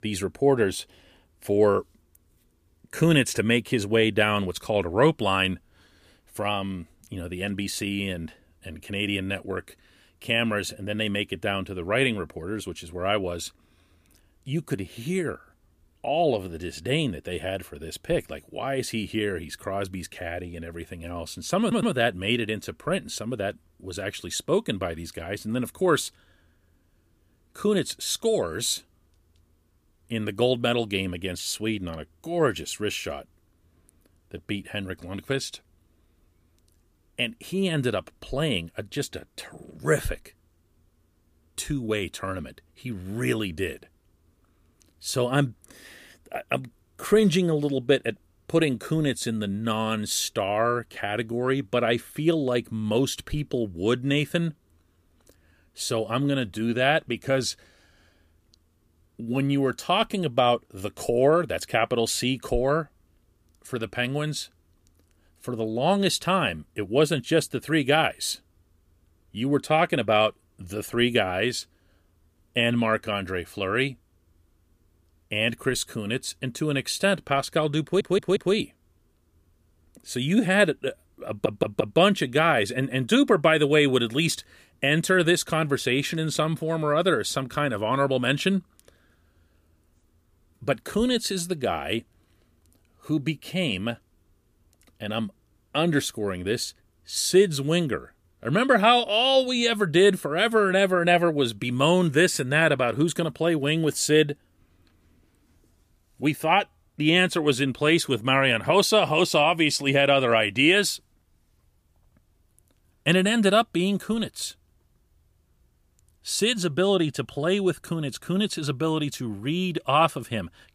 these reporters, for Kunitz to make his way down what's called a rope line from, you know, the NBC and, and Canadian network cameras, and then they make it down to the writing reporters, which is where I was, you could hear all of the disdain that they had for this pick. Like, why is he here? He's Crosby's caddy and everything else. And some of that made it into print, and some of that was actually spoken by these guys. And then, of course, Kunitz scores in the gold medal game against Sweden on a gorgeous wrist shot that beat Henrik Lundqvist. And he ended up playing a, just a terrific two way tournament. He really did. So I'm. I'm cringing a little bit at putting Kunitz in the non star category, but I feel like most people would, Nathan. So I'm going to do that because when you were talking about the core, that's capital C core for the Penguins, for the longest time, it wasn't just the three guys. You were talking about the three guys and Marc Andre Fleury. And Chris Kunitz, and to an extent, Pascal Dupuis. So you had a, a bunch of guys, and, and Duper, by the way, would at least enter this conversation in some form or other, or some kind of honorable mention. But Kunitz is the guy who became, and I'm underscoring this, Sid's winger. I remember how all we ever did forever and ever and ever was bemoan this and that about who's going to play wing with Sid. We thought the answer was in place with Marion Hosa. Hosa obviously had other ideas. And it ended up being Kunitz. Sid's ability to play with Kunitz, Kunitz's ability to read off of him,